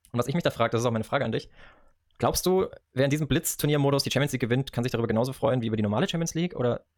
Und was ich mich da frage, das ist auch meine Frage an dich, glaubst du, wer in diesem blitz turnier modus die Champions League gewinnt, kann sich darüber genauso freuen wie über die normale Champions League? Oder